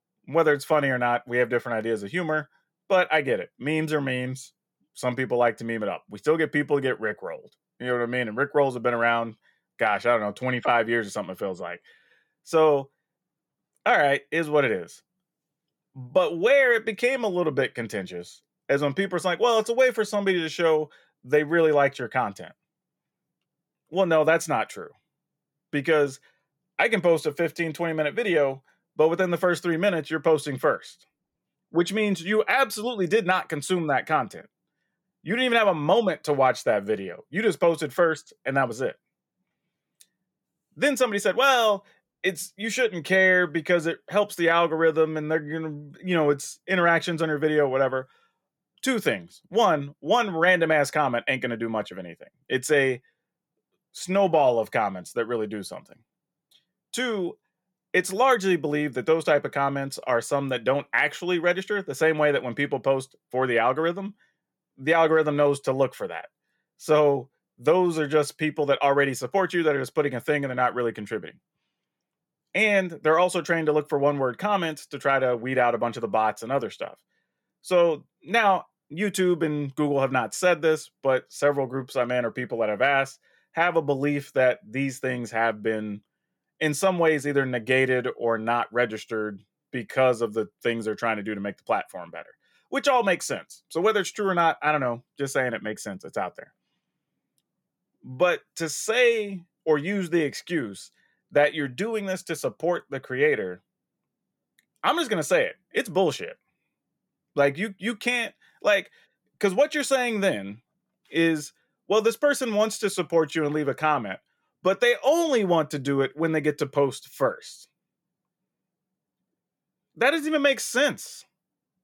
whether it's funny or not, we have different ideas of humor, but I get it. Memes are memes. Some people like to meme it up. We still get people to get Rick rolled. You know what I mean? And Rick rolls have been around, gosh, I don't know, 25 years or something, it feels like. So, all right, is what it is. But where it became a little bit contentious. As when people are like, well, it's a way for somebody to show they really liked your content. Well, no, that's not true. Because I can post a 15, 20 minute video, but within the first three minutes, you're posting first. Which means you absolutely did not consume that content. You didn't even have a moment to watch that video. You just posted first and that was it. Then somebody said, Well, it's you shouldn't care because it helps the algorithm and they're gonna, you know, it's interactions on your video, whatever. Two things. One, one random ass comment ain't gonna do much of anything. It's a snowball of comments that really do something. Two, it's largely believed that those type of comments are some that don't actually register, the same way that when people post for the algorithm, the algorithm knows to look for that. So those are just people that already support you that are just putting a thing and they're not really contributing. And they're also trained to look for one-word comments to try to weed out a bunch of the bots and other stuff. So now YouTube and Google have not said this, but several groups I'm in or people that have asked have a belief that these things have been, in some ways, either negated or not registered because of the things they're trying to do to make the platform better, which all makes sense. So whether it's true or not, I don't know. Just saying it makes sense. It's out there. But to say or use the excuse that you're doing this to support the creator, I'm just gonna say it. It's bullshit. Like you, you can't. Like cuz what you're saying then is well this person wants to support you and leave a comment but they only want to do it when they get to post first. That doesn't even make sense.